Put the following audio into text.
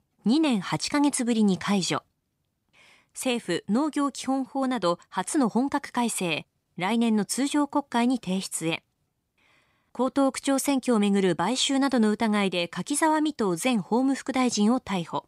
、2年8ヶ月ぶりに解除。政府、農業基本法など、初の本格改正、来年の通常国会に提出へ。高等区長選挙をめぐる買収などの疑いで柿沢美藤前法務副大臣を逮捕